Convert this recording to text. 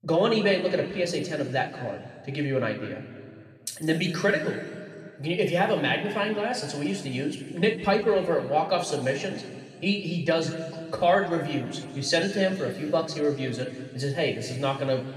go on eBay and look at a PSA 10 of that card to give you an idea. And then be critical. If you have a magnifying glass, that's what we used to use. Nick Piper over at Walk Off Submissions. He, he does card reviews you send it to him for a few bucks he reviews it and he says hey this is not going to